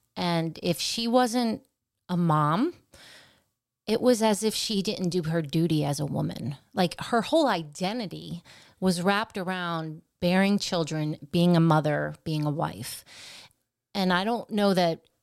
And if she wasn't a mom, it was as if she didn't do her duty as a woman. Like her whole identity was wrapped around bearing children, being a mother, being a wife. And I don't know that